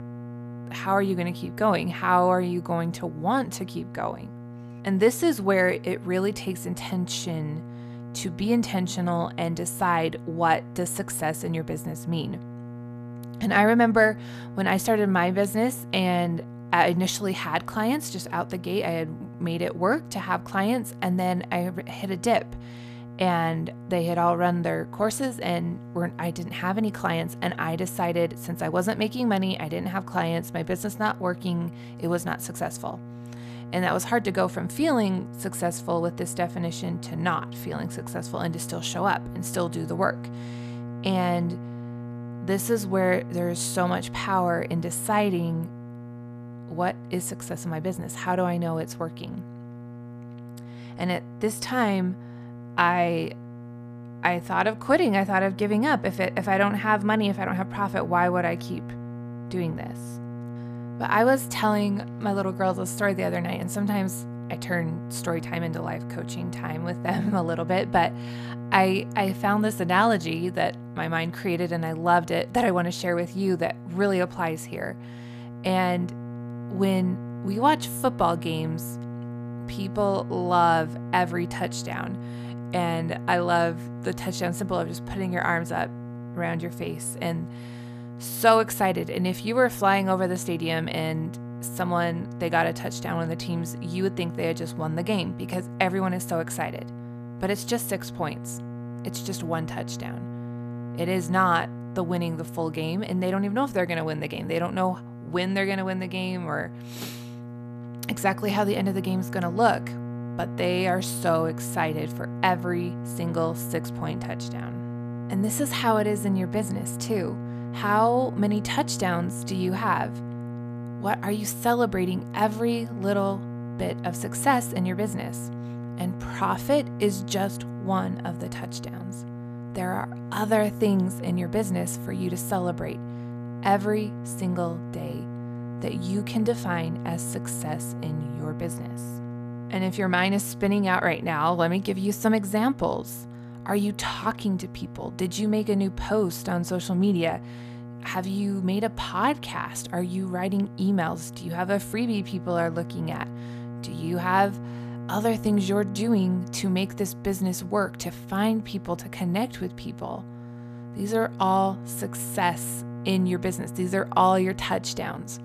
how are you going to keep going how are you going to want to keep going and this is where it really takes intention to be intentional and decide what does success in your business mean and i remember when i started my business and i initially had clients just out the gate i had made it work to have clients and then i hit a dip and they had all run their courses, and weren't, I didn't have any clients. And I decided since I wasn't making money, I didn't have clients, my business not working, it was not successful. And that was hard to go from feeling successful with this definition to not feeling successful and to still show up and still do the work. And this is where there's so much power in deciding what is success in my business? How do I know it's working? And at this time, I I thought of quitting, I thought of giving up. If it if I don't have money, if I don't have profit, why would I keep doing this? But I was telling my little girls a story the other night and sometimes I turn story time into life coaching time with them a little bit, but I I found this analogy that my mind created and I loved it that I want to share with you that really applies here. And when we watch football games, people love every touchdown and i love the touchdown simple of just putting your arms up around your face and so excited and if you were flying over the stadium and someone they got a touchdown on the teams you would think they had just won the game because everyone is so excited but it's just 6 points it's just one touchdown it is not the winning the full game and they don't even know if they're going to win the game they don't know when they're going to win the game or Exactly how the end of the game is going to look, but they are so excited for every single six point touchdown. And this is how it is in your business, too. How many touchdowns do you have? What are you celebrating every little bit of success in your business? And profit is just one of the touchdowns. There are other things in your business for you to celebrate every single day. That you can define as success in your business. And if your mind is spinning out right now, let me give you some examples. Are you talking to people? Did you make a new post on social media? Have you made a podcast? Are you writing emails? Do you have a freebie people are looking at? Do you have other things you're doing to make this business work, to find people, to connect with people? These are all success in your business, these are all your touchdowns